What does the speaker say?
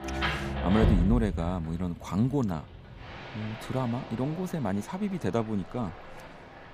아무래도 이 노래가 뭐 이런 광고나 뭐 드라마 이런 곳에 많이 삽입이 되다 보니까